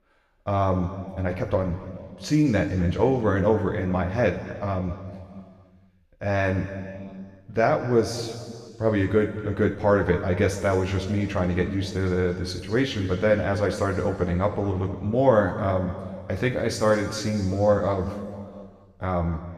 um and I kept on seeing that image over and over in my head um and that was probably a good, a good part of it. I guess that was just me trying to get used to the, the situation. But then as I started opening up a little bit more, um, I think I started seeing more of, um,